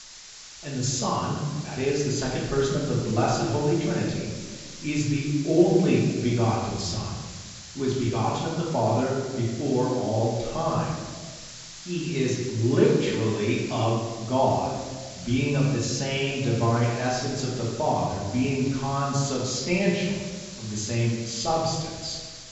and the son that is the second person of the blessed holy trinity is the only begotten son who is begotten of the father before all time he is literally of god being of the same divine essence of the father being consubstantial of the same substance